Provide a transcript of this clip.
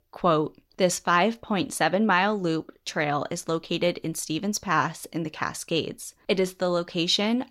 quote this 5.7 mile loop trail is located in Stevens Pass in the Cascades. It is the location